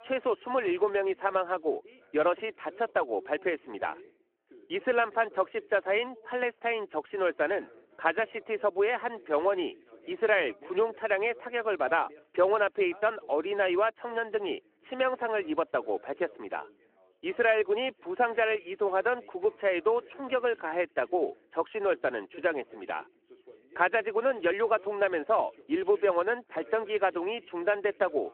최소 27명이 사망하고 여러 시 다쳤다고 발표했습니다. 이슬람판 적십자사인 팔레스타인 적신월사는 가자시티 서부의 한 병원이 이스라엘 군용 차량의 사격을 받아 병원 앞에 있던 어린아이와 청년 등이 치명상을 입었다고 밝혔습니다. 이스라엘군이 부상자를 이송하던 구급차에도 총격을 가했다고 적신월사는 주장했습니다. 가자지구는 연료가 동나면서 일부 병원은 발전기 가동이 중단됐다고